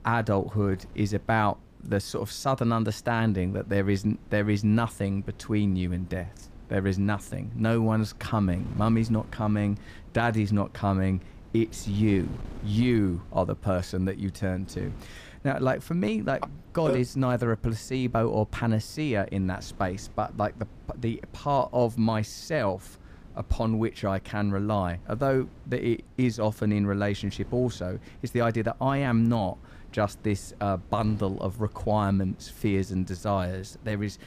adulthood is about the sort of sudden understanding that there is, there is nothing between you and death there is nothing no one's coming mummy's not coming daddy's not coming it's you you are the person that you turn to now like for me like I, god the- is neither a placebo or panacea in that space but like the, the part of myself Upon which I can rely, although it is often in relationship also, it's the idea that I am not just this uh, bundle of requirements, fears and desires. There is